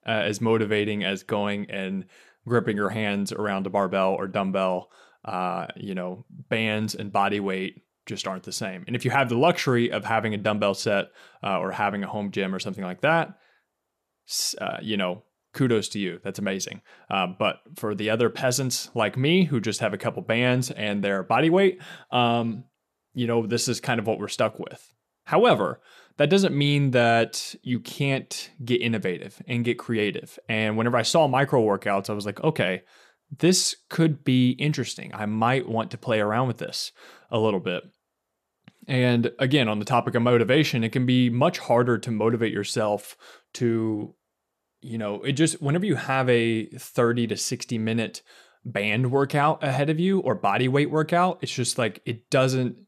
uh, as motivating as going and gripping your hands around a barbell or dumbbell. Uh, you know, bands and body weight just aren't the same. And if you have the luxury of having a dumbbell set uh, or having a home gym or something like that, uh, you know, Kudos to you. That's amazing. Uh, but for the other peasants like me who just have a couple bands and their body weight, um, you know, this is kind of what we're stuck with. However, that doesn't mean that you can't get innovative and get creative. And whenever I saw micro workouts, I was like, okay, this could be interesting. I might want to play around with this a little bit. And again, on the topic of motivation, it can be much harder to motivate yourself to. You know, it just whenever you have a 30 to 60 minute band workout ahead of you or body weight workout, it's just like it doesn't,